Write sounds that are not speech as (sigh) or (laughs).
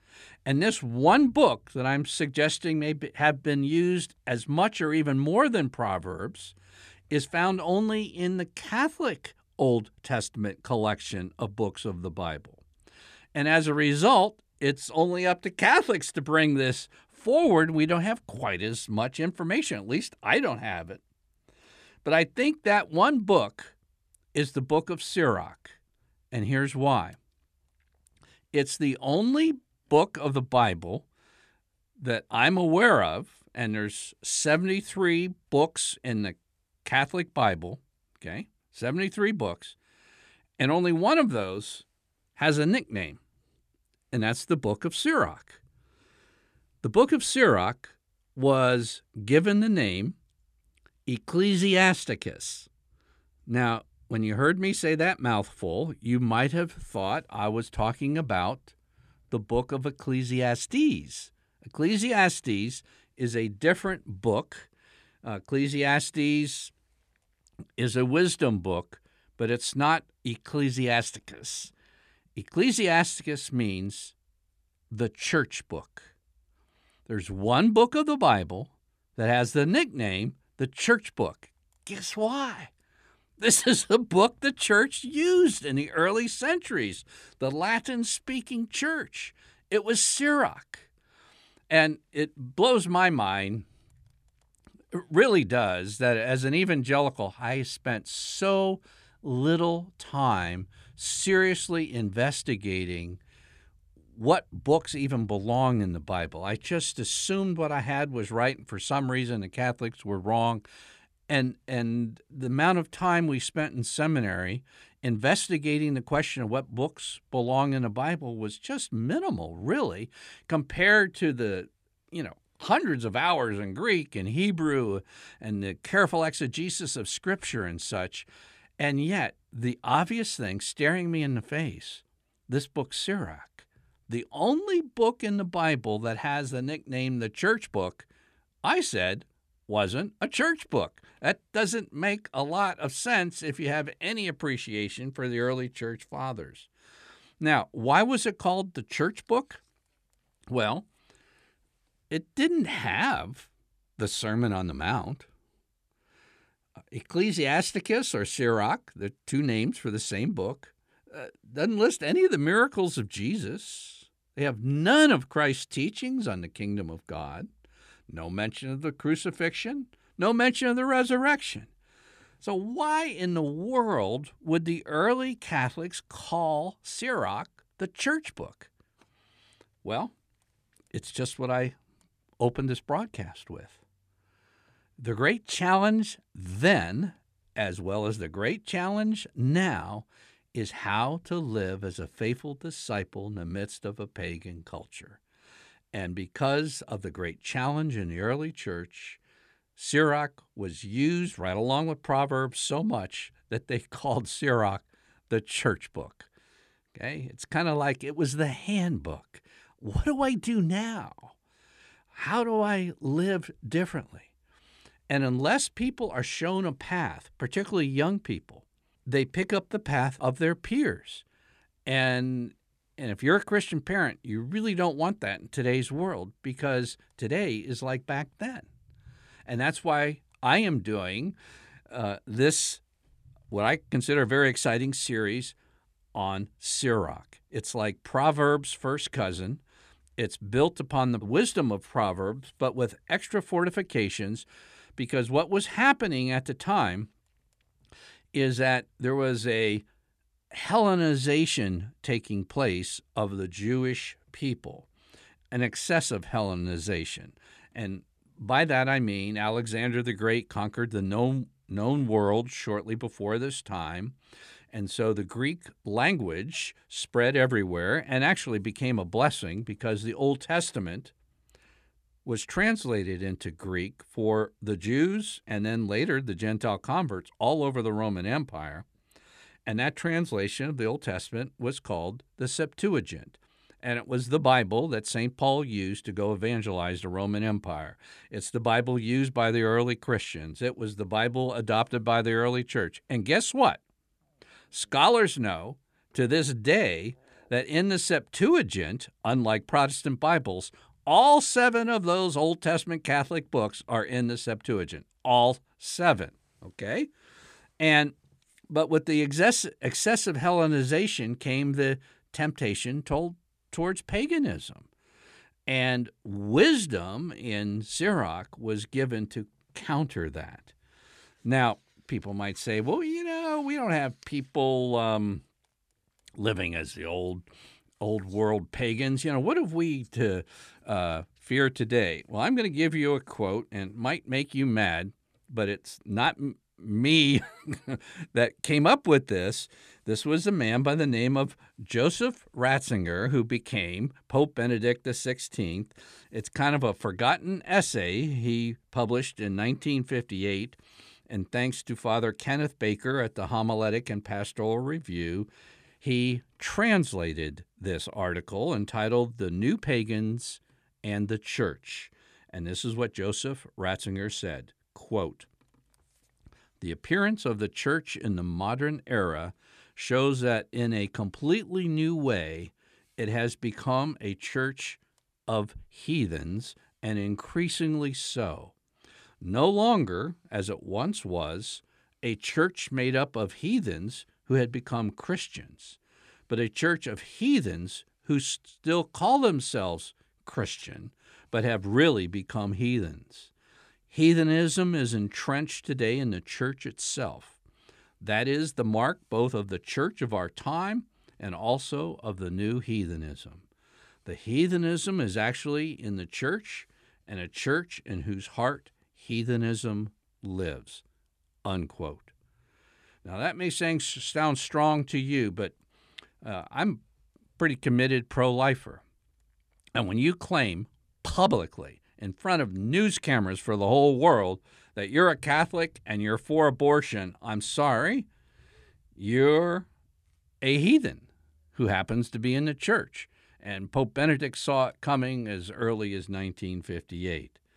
And this one book that I'm suggesting may be, have been used as much or even more than Proverbs is found only in the Catholic Old Testament collection of books of the Bible. And as a result, it's only up to Catholics to bring this forward. We don't have quite as much information, at least I don't have it. But I think that one book is the book of Sirach, and here's why. It's the only book of the Bible that I'm aware of and there's 73 books in the Catholic Bible, okay, 73 books, and only one of those has a nickname, and that's the book of Sirach. The book of Sirach was given the name Ecclesiasticus. Now, when you heard me say that mouthful, you might have thought I was talking about the book of Ecclesiastes. Ecclesiastes is a different book. Ecclesiastes is a wisdom book, but it's not Ecclesiasticus. Ecclesiasticus means the church book. There's one book of the Bible that has the nickname the church book. Guess why? This is the book the church used in the early centuries, the Latin-speaking church. It was Sirach, and it blows my mind. It really does that as an evangelical I spent so little time seriously investigating what books even belong in the Bible. I just assumed what I had was right and for some reason the Catholics were wrong. And and the amount of time we spent in seminary investigating the question of what books belong in the Bible was just minimal, really, compared to the you know Hundreds of hours in Greek and Hebrew and the careful exegesis of scripture and such. And yet, the obvious thing staring me in the face this book, Sirach, the only book in the Bible that has the nickname the church book, I said wasn't a church book. That doesn't make a lot of sense if you have any appreciation for the early church fathers. Now, why was it called the church book? Well, it didn't have the Sermon on the Mount. Ecclesiasticus or Sirach, the two names for the same book, uh, doesn't list any of the miracles of Jesus. They have none of Christ's teachings on the kingdom of God, no mention of the crucifixion, no mention of the resurrection. So why in the world would the early Catholics call Sirach the church book? Well, it's just what I Open this broadcast with. The great challenge then, as well as the great challenge now, is how to live as a faithful disciple in the midst of a pagan culture. And because of the great challenge in the early church, Sirach was used right along with Proverbs so much that they called Sirach the church book. Okay, it's kind of like it was the handbook. What do I do now? How do I live differently? And unless people are shown a path, particularly young people, they pick up the path of their peers. And, and if you're a Christian parent, you really don't want that in today's world because today is like back then. And that's why I am doing uh, this, what I consider a very exciting series on Siroc. It's like Proverbs first cousin. It's built upon the wisdom of Proverbs, but with extra fortifications, because what was happening at the time is that there was a Hellenization taking place of the Jewish people, an excessive Hellenization. And by that I mean Alexander the Great conquered the known, known world shortly before this time. And so the Greek language spread everywhere and actually became a blessing because the Old Testament was translated into Greek for the Jews and then later the Gentile converts all over the Roman Empire. And that translation of the Old Testament was called the Septuagint. And it was the Bible that St. Paul used to go evangelize the Roman Empire. It's the Bible used by the early Christians, it was the Bible adopted by the early church. And guess what? Scholars know to this day that in the Septuagint, unlike Protestant Bibles, all 7 of those Old Testament Catholic books are in the Septuagint, all 7, okay? And but with the excess, excessive Hellenization came the temptation told towards paganism. And wisdom in Sirach was given to counter that. Now, people might say, well, you know, we don't have people um, living as the old, old world pagans. You know what have we to uh, fear today? Well, I'm going to give you a quote, and it might make you mad, but it's not me (laughs) that came up with this. This was a man by the name of Joseph Ratzinger, who became Pope Benedict XVI. It's kind of a forgotten essay he published in 1958 and thanks to Father Kenneth Baker at the Homiletic and Pastoral Review he translated this article entitled The New Pagans and the Church and this is what Joseph Ratzinger said quote The appearance of the church in the modern era shows that in a completely new way it has become a church of heathens and increasingly so no longer, as it once was, a church made up of heathens who had become Christians, but a church of heathens who still call themselves Christian, but have really become heathens. Heathenism is entrenched today in the church itself. That is the mark both of the church of our time and also of the new heathenism. The heathenism is actually in the church and a church in whose heart. Heathenism lives. Unquote. Now that may sound strong to you, but uh, I'm pretty committed pro-lifer. And when you claim publicly in front of news cameras for the whole world that you're a Catholic and you're for abortion, I'm sorry, you're a heathen who happens to be in the church. And Pope Benedict saw it coming as early as